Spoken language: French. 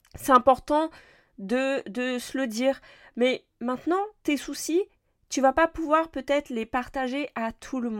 c'est important de, de se le dire mais maintenant tes soucis tu vas pas pouvoir peut-être les partager à tout le